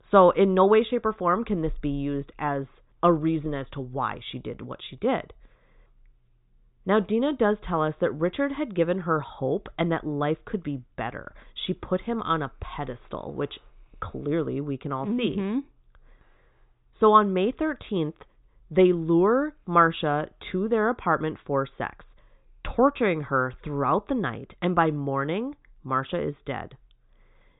So in no way shape or form can this be used as a reason as to why she did what she did. Now, Dina does tell us that Richard had given her hope and that life could be better. She put him on a pedestal, which clearly we can all mm-hmm. see. So on May 13th, they lure Marsha to their apartment for sex, torturing her throughout the night. And by morning, Marsha is dead.